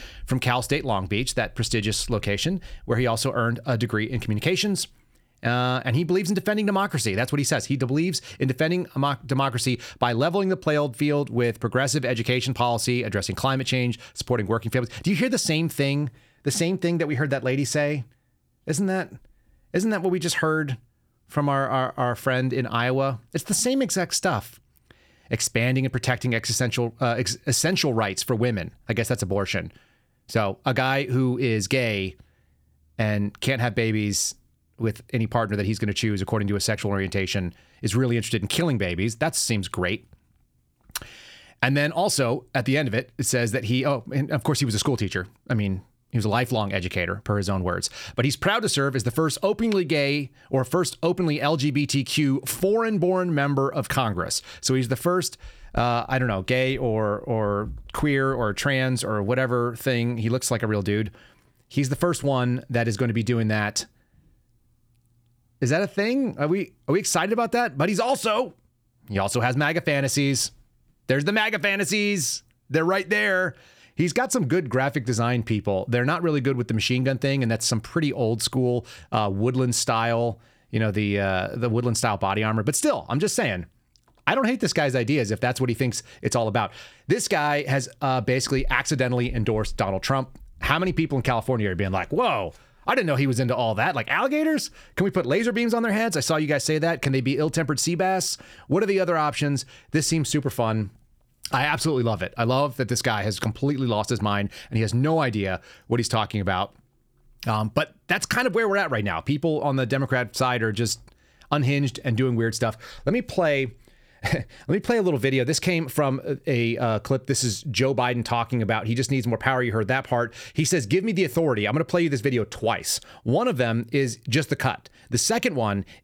from Cal State Long Beach, that prestigious location where he also earned a degree in communications. Uh, and he believes in defending democracy. That's what he says. He de- believes in defending mo- democracy by leveling the play field with progressive education policy, addressing climate change, supporting working families. Do you hear the same thing? The same thing that we heard that lady say? Isn't that, isn't that what we just heard from our, our, our friend in Iowa? It's the same exact stuff. Expanding and protecting existential, uh, ex- essential rights for women. I guess that's abortion. So a guy who is gay and can't have babies with any partner that he's going to choose according to a sexual orientation, is really interested in killing babies. That seems great. And then also, at the end of it, it says that he, oh, and of course he was a school teacher. I mean, he was a lifelong educator, per his own words. But he's proud to serve as the first openly gay or first openly LGBTQ foreign-born member of Congress. So he's the first, uh, I don't know, gay or or queer or trans or whatever thing. He looks like a real dude. He's the first one that is going to be doing that, is that a thing? Are we are we excited about that? But he's also he also has maga fantasies. There's the maga fantasies. They're right there. He's got some good graphic design people. They're not really good with the machine gun thing and that's some pretty old school uh woodland style, you know, the uh the woodland style body armor, but still, I'm just saying, I don't hate this guy's ideas if that's what he thinks it's all about. This guy has uh basically accidentally endorsed Donald Trump. How many people in California are being like, "Whoa!" I didn't know he was into all that. Like alligators? Can we put laser beams on their heads? I saw you guys say that. Can they be ill tempered sea bass? What are the other options? This seems super fun. I absolutely love it. I love that this guy has completely lost his mind and he has no idea what he's talking about. Um, but that's kind of where we're at right now. People on the Democrat side are just unhinged and doing weird stuff. Let me play. Let me play a little video. This came from a uh, clip. This is Joe Biden talking about. He just needs more power. You heard that part. He says, Give me the authority. I'm going to play you this video twice. One of them is just the cut. The second one